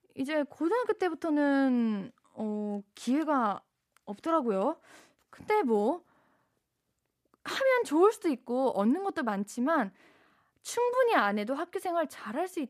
이제 고등학교 때부터는 어 기회가 없더라고요. 근데 뭐 하면 좋을 수도 있고 얻는 것도 많지만 충분히 안 해도 학교 생활 잘할 수